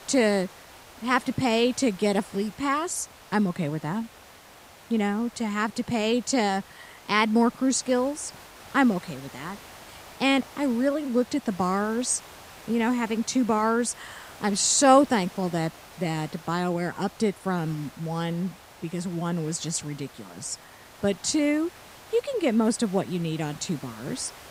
to have to pay to get a fleet pass, I'm okay with that. You know, to have to pay to add more crew skills, I'm okay with that. And I really looked at the bars, you know, having two bars. I'm so thankful that, that BioWare upped it from one because one was just ridiculous. But two, you can get most of what you need on two bars